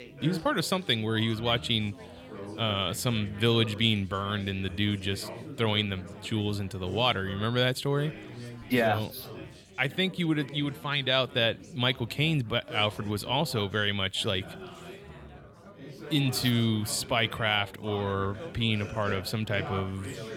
he was part of something where he was watching uh, some village being burned and the dude just throwing the jewels into the water. You remember that story? Yeah. So, I think you would you would find out that Michael Caine's Alfred was also very much like into spycraft or being a part of some type of